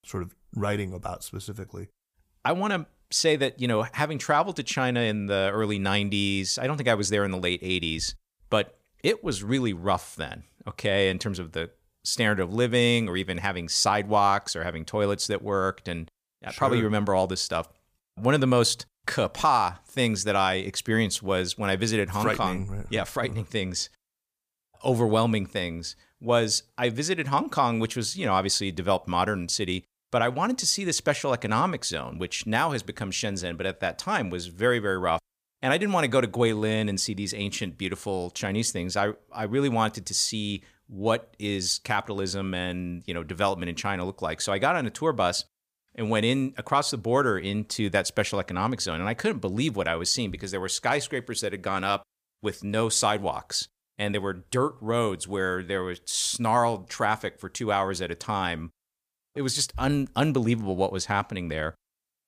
sort of writing about specifically. I want to say that, you know, having traveled to China in the early 90s, I don't think I was there in the late 80s, but... It was really rough then, okay, in terms of the standard of living or even having sidewalks or having toilets that worked and I sure. probably remember all this stuff. One of the most kappa things that I experienced was when I visited Hong Kong. Yeah, yeah frightening yeah. things, overwhelming things, was I visited Hong Kong, which was, you know, obviously a developed modern city, but I wanted to see the special economic zone, which now has become Shenzhen, but at that time was very, very rough. And I didn't want to go to Guilin and see these ancient beautiful Chinese things. I, I really wanted to see what is capitalism and, you know, development in China look like. So I got on a tour bus and went in across the border into that special economic zone, and I couldn't believe what I was seeing because there were skyscrapers that had gone up with no sidewalks, and there were dirt roads where there was snarled traffic for 2 hours at a time. It was just un- unbelievable what was happening there